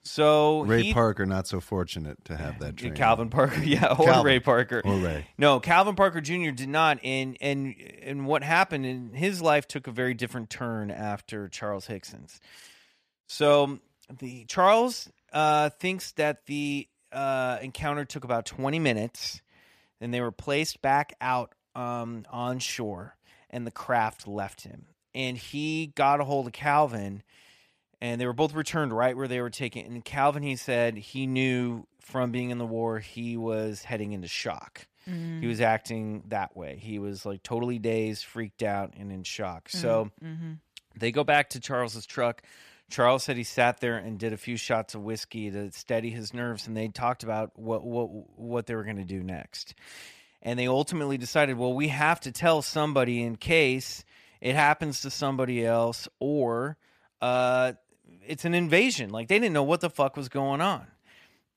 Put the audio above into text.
So Ray he, Parker not so fortunate to have that dream. Calvin Parker, yeah, or Calvin, Ray Parker, or Ray. No, Calvin Parker Jr. did not. And and and what happened in his life took a very different turn after Charles Hickson's. So the Charles uh, thinks that the uh, encounter took about twenty minutes, then they were placed back out um, on shore, and the craft left him, and he got a hold of Calvin. And they were both returned right where they were taken. And Calvin, he said he knew from being in the war, he was heading into shock. Mm-hmm. He was acting that way. He was like totally dazed, freaked out, and in shock. Mm-hmm. So mm-hmm. they go back to Charles's truck. Charles said he sat there and did a few shots of whiskey to steady his nerves, and they talked about what what, what they were going to do next. And they ultimately decided, well, we have to tell somebody in case it happens to somebody else or uh. It's an invasion. Like, they didn't know what the fuck was going on.